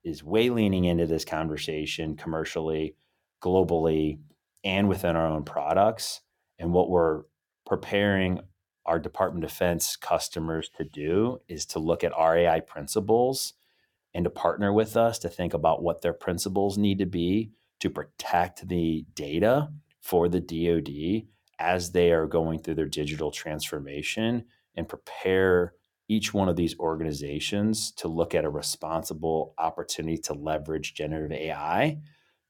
is way leaning into this conversation commercially, globally, and within our own products. And what we're preparing our Department of Defense customers to do is to look at our AI principles and to partner with us to think about what their principles need to be. To protect the data for the DOD as they are going through their digital transformation and prepare each one of these organizations to look at a responsible opportunity to leverage generative AI